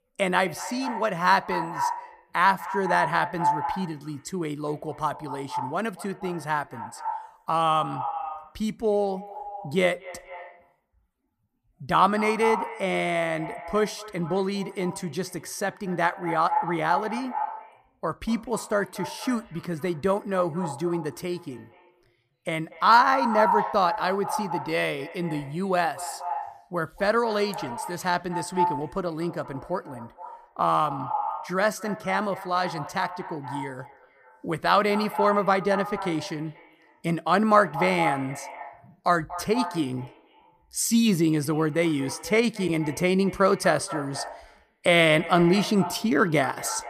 and I've seen what happens after that happens repeatedly to a local population. One of two things happens um, people get dominated and pushed and bullied into just accepting that rea- reality, or people start to shoot because they don't know who's doing the taking. And I never thought I would see the day in the US where federal agents, this happened this week, and we'll put a link up in Portland, um, dressed in camouflage and tactical gear without any form of identification in unmarked vans, are taking, seizing is the word they use, taking and detaining protesters and unleashing tear gas